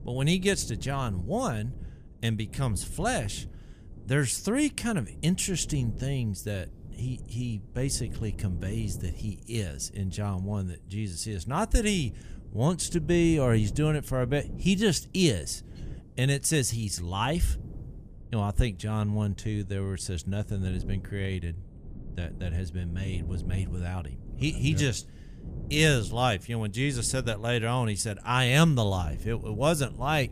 but when he gets to john 1 and becomes flesh there's three kind of interesting things that he he basically conveys that he is in john 1 that jesus is not that he wants to be or he's doing it for a bit he just is and it says he's life you know, I think John 1 2, there were says, nothing that has been created that, that has been made was made without him. He, he yep. just is life. You know, when Jesus said that later on, he said, I am the life. It, it wasn't